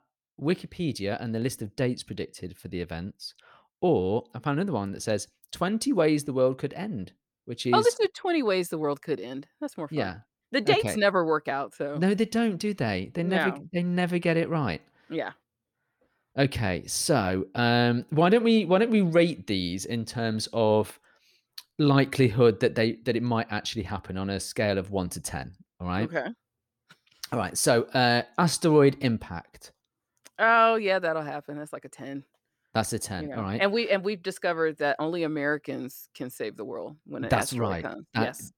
wikipedia and the list of dates predicted for the events or i found another one that says 20 ways the world could end which is oh there's 20 ways the world could end that's more fun yeah the dates okay. never work out though so. no they don't do they they never no. they never get it right yeah okay so um why don't we why don't we rate these in terms of Likelihood that they that it might actually happen on a scale of one to ten, all right. Okay, all right. So, uh, asteroid impact, oh, yeah, that'll happen. That's like a ten, that's a ten. Yeah. All right, and we and we've discovered that only Americans can save the world when an that's asteroid right. Comes. That, yes,